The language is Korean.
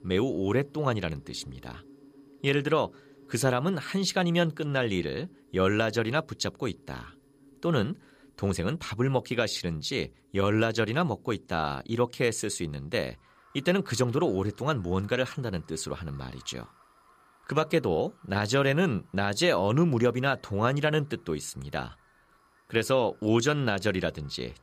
매우 오랫동안이라는 뜻입니다. 예를 들어 그 사람은 한 시간이면 끝날 일을 열나절이나 붙잡고 있다. 또는 동생은 밥을 먹기가 싫은지 열나절이나 먹고 있다. 이렇게 쓸수 있는데 이때는 그 정도로 오랫동안 무언가를 한다는 뜻으로 하는 말이죠. 그 밖에도 나절에는 낮의 어느 무렵이나 동안이라는 뜻도 있습니다. 그래서 오전 나절이라든지